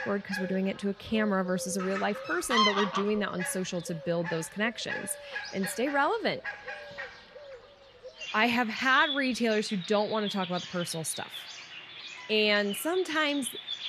because we're doing it to a camera versus a real life person, but we're doing that on social to build those connections and stay relevant. I have had retailers who don't want to talk about the personal stuff. And sometimes